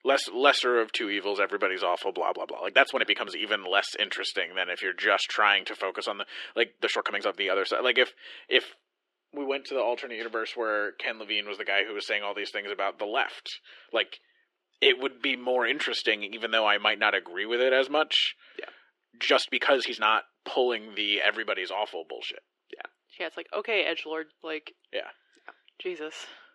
Less lesser of two evils, everybody's awful blah blah blah. Like that's when it becomes even less interesting than if you're just trying to focus on the like the shortcomings of the other side. Like if if we went to the alternate universe where Ken Levine was the guy who was saying all these things about the left, like it would be more interesting even though I might not agree with it as much. Yeah. Just because he's not pulling the everybody's awful bullshit. Yeah. Yeah, it's like okay, Edge like Yeah. Jesus.